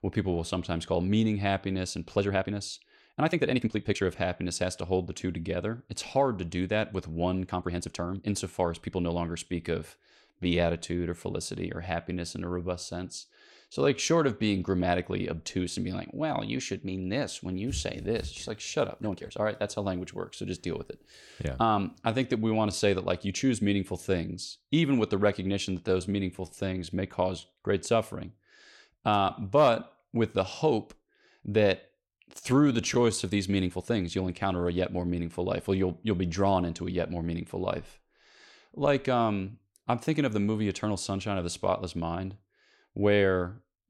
what people will sometimes call meaning happiness and pleasure happiness and i think that any complete picture of happiness has to hold the two together it's hard to do that with one comprehensive term insofar as people no longer speak of beatitude or felicity or happiness in a robust sense so like short of being grammatically obtuse and being like well you should mean this when you say this it's just like shut up no one cares all right that's how language works so just deal with it Yeah. Um, i think that we want to say that like you choose meaningful things even with the recognition that those meaningful things may cause great suffering uh, but with the hope that through the choice of these meaningful things, you'll encounter a yet more meaningful life. Well, you'll, you'll be drawn into a yet more meaningful life. Like um, I'm thinking of the movie Eternal Sunshine of the Spotless Mind where,